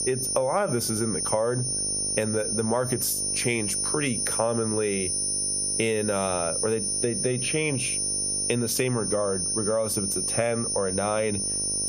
it's a lot of this is in the card and the, the markets change pretty commonly in uh, or they, they they change in the same regard, regardless if it's a 10 or a nine.